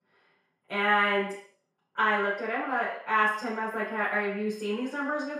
and i looked at him and i asked him i was like have you seen these numbers